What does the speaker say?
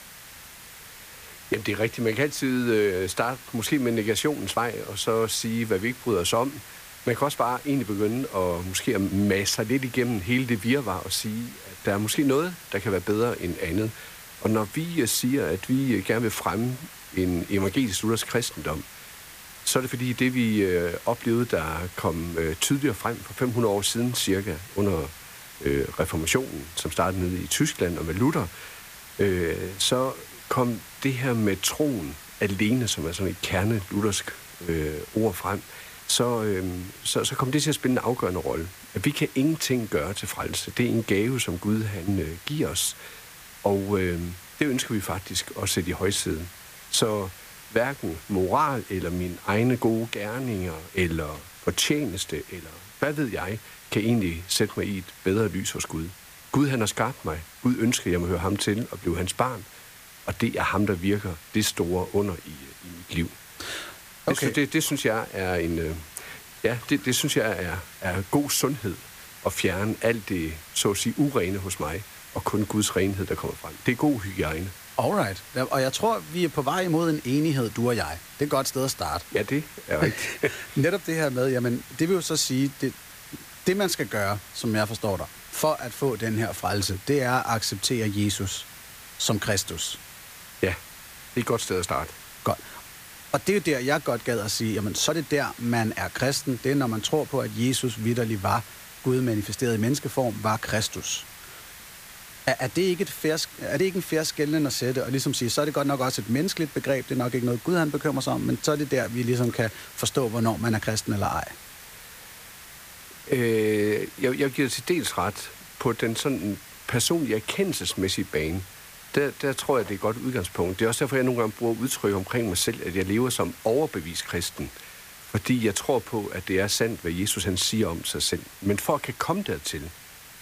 Jamen, det er rigtigt. Man kan altid starte måske med negationens vej, og så sige, hvad vi ikke bryder os om. Man kan også bare egentlig begynde at måske at lidt igennem hele det virvar og sige, at der er måske noget, der kan være bedre end andet. Og når vi siger, at vi gerne vil fremme en evangelisk luthersk kristendom, så er det fordi det, vi øh, oplevede, der kom øh, tydeligere frem for 500 år siden, cirka under øh, reformationen, som startede nede i Tyskland og med Luther, øh, så kom det her med troen alene, som er sådan en kerne luthersk Øh, ord frem, så, øh, så, så kommer det til at spille en afgørende rolle, at vi kan ingenting gøre til frelse. Det er en gave, som Gud han øh, giver os, og øh, det ønsker vi faktisk at sætte i højsiden. Så hverken moral eller mine egne gode gerninger eller fortjeneste eller hvad ved jeg, kan egentlig sætte mig i et bedre lys hos Gud. Gud han har skabt mig. Gud ønsker, at jeg må høre ham til at blive hans barn, og det er ham, der virker det store under i, i mit liv. Okay. Det, det, det, synes jeg, er, en, øh, ja, det, det synes jeg er, er god sundhed at fjerne alt det, så at sige, urene hos mig, og kun Guds renhed, der kommer frem. Det er god hygiejne. Alright, Og jeg tror, vi er på vej imod en enighed, du og jeg. Det er et godt sted at starte. Ja, det er right. Netop det her med, jamen, det vil jo så sige, det, det man skal gøre, som jeg forstår dig, for at få den her frelse, det er at acceptere Jesus som Kristus. Ja, det er et godt sted at starte. Godt. Og det er jo der, jeg godt gad at sige, jamen, så er det der, man er kristen. Det er, når man tror på, at Jesus vidderlig var Gud manifesteret i menneskeform, var Kristus. Er, er, er det ikke en færdsgældende at sætte og ligesom sige, så er det godt nok også et menneskeligt begreb. Det er nok ikke noget, Gud han bekymrer sig om, men så er det der, vi ligesom kan forstå, hvornår man er kristen eller ej. Øh, jeg, jeg giver til dels ret på den sådan personlige erkendelsesmæssige bane. Der, der, tror jeg, det er et godt udgangspunkt. Det er også derfor, jeg nogle gange bruger udtryk omkring mig selv, at jeg lever som overbevist kristen. Fordi jeg tror på, at det er sandt, hvad Jesus han siger om sig selv. Men for at kan komme dertil,